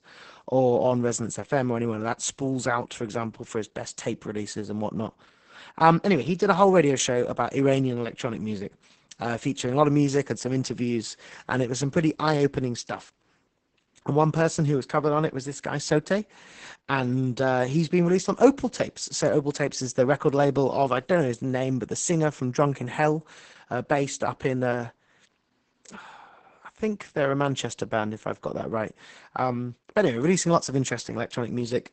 or on Resonance FM or anywhere. that spools out, for example, for his best tape releases and whatnot. Um, anyway, he did a whole radio show about Iranian electronic music, uh, featuring a lot of music and some interviews, and it was some pretty eye opening stuff. And one person who was covered on it was this guy, Sote, and uh, he's been released on Opal Tapes. So Opal Tapes is the record label of, I don't know his name, but the singer from Drunken Hell, uh, based up in. Uh, I think they're a Manchester band, if I've got that right. Um, but anyway, releasing lots of interesting electronic music,